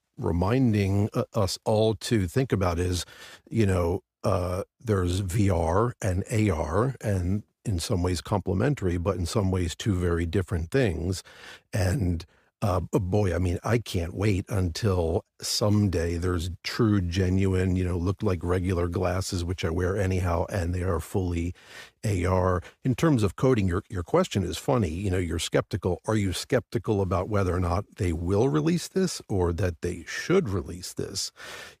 Reminding us all to think about is, you know, uh, there's VR and AR, and in some ways, complementary, but in some ways, two very different things. And uh boy, I mean, I can't wait until someday there's true, genuine, you know, look like regular glasses, which I wear anyhow, and they are fully AR. In terms of coding, your your question is funny. You know, you're skeptical. Are you skeptical about whether or not they will release this or that they should release this?